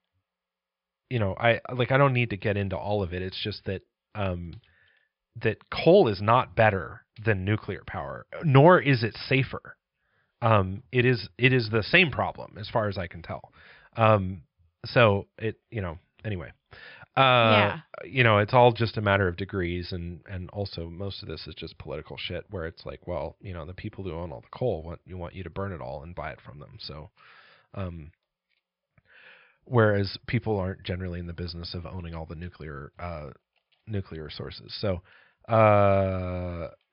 you know, I like I don't need to get into all of it. It's just that um that coal is not better than nuclear power, nor is it safer. Um it is it is the same problem as far as I can tell. Um so it, you know, anyway. Uh yeah. you know, it's all just a matter of degrees and and also most of this is just political shit where it's like, well, you know, the people who own all the coal want you want you to burn it all and buy it from them. So um whereas people aren't generally in the business of owning all the nuclear uh nuclear sources. So uh